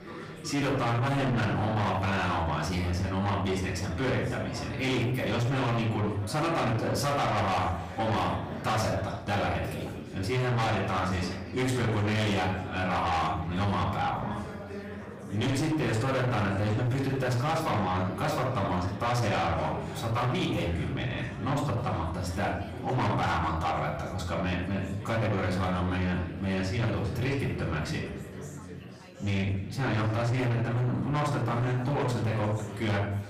Sidotaan vähemmän omaa pääomaa siihen sen oman bisneksen pyörittämiseen. Eli jos meillä on niin kuin, sanotaan nyt sata rahaa omaa tasetta tällä hetkellä. Ja siihen vaaditaan siis 1,4 rahaa niin omaa pääomaa. Nyt sitten, jos todetaan, että jos me pystyttäisiin kasvamaan, kasvattamaan se tasearvo 150 nostattamatta sitä oman pääoman tarvetta, koska me, me kategorisoidaan meidän, meidän sijoitukset riskittömäksi niin sehän johtaa siihen, että me nostetaan meidän tuloksen